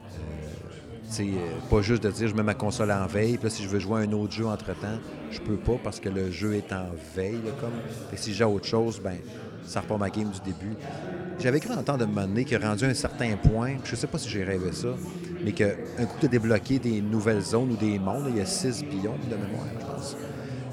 Euh, tu sais, pas juste de dire, je mets ma console en veille, puis là, si je veux jouer à un autre jeu entre temps, je peux pas parce que le jeu est en veille, là, comme. Fait que, si j'ai autre chose, ben. Ça reprend ma game du début. J'avais cru en temps de mener qui a rendu un certain point, je ne sais pas si j'ai rêvé ça, mais qu'un coup, tu as débloqué des nouvelles zones ou des mondes, il y a six biomes de mémoire, je pense.